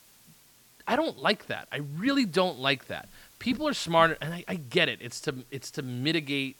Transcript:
i don't like that i really don't like that people are smarter and I, I get it it's to it's to mitigate